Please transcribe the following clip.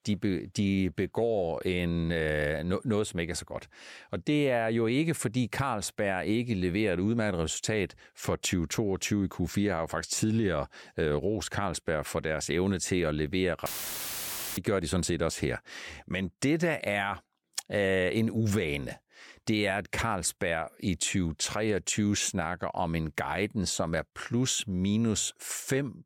de begår en, øh, noget, som ikke er så godt. Og det er jo ikke, fordi Carlsberg ikke leverer et udmærket resultat for 2022 i Q4. Jeg har jo faktisk tidligere øh, Ros Carlsberg for deres evne til at levere ret det gør de sådan set også her. Men det, der er en uvane. Det er, at Carlsberg i 2023 snakker om en guidance, som er plus minus 5